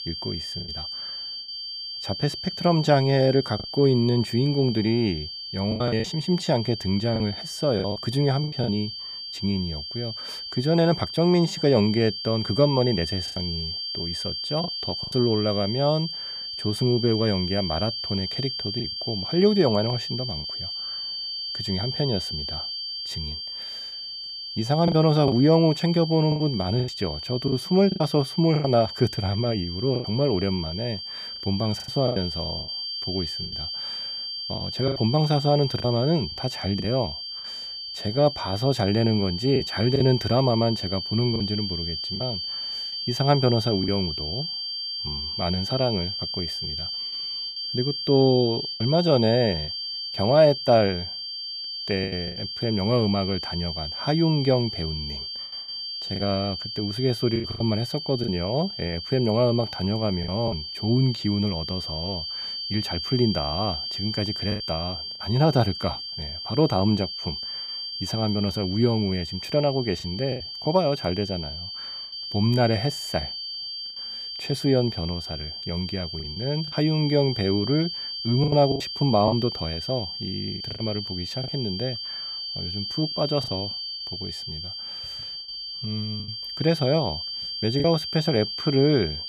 읽고 있습니다. 자폐 스펙트럼 장애를 갖고 있는 주인공들이 영화에 심심치 않게 등장을 했어요. 그 중에 한 편이 증인이었고요. 그 전에는 박정민 씨가 연기했던 그것만이 내 세상이 또 있었죠. 더 거슬러 올라가면 조승우 배우가 연기한 마라톤의 캐릭터도 있고 뭐 할리우드 영화는 훨씬 더 많고요. 그 중에 한 편이었습니다. 증인. 이상한 변호사 우영우 챙겨보는 분 많으시죠? 저도 25, 21그 드라마 이후로 정말 오랜만에 본방사수하면서 보고 있습니다. 어, 제가 본방사수하는 드라마는 다잘 돼요. 제가 봐서 잘 되는 건지 잘 되는 드라마만 제가 보는 건지는 모르겠지만 이상한 변호사 우영우도 음, 많은 사랑을 받고 있습니다. 그리고 또 얼마 전에 경화의 딸때 FM 영화 음악을 다녀간 하윤경 배우님 제가 그때 우스갯소리를 그런 말했었거든요. 네, FM 영화 음악 다녀가면 좋은 기운을 얻어서 일잘 풀린다. 지금까지 그랬다. 아니나 다를까. 네, 바로 다음 작품 이상한 변호사 우영우에 지금 출연하고 계신데 코바요 그잘 되잖아요. 봄날의 햇살 최수연 변호사를 연기하고 있는 하윤경 배우를 응원하고 싶은 마음도 더해서 이 드라마를 보기 시작했는데 어, 요즘 푹 빠져서 보고 있습니다. 음... 그래서요 매지가웃 스페셜 애플을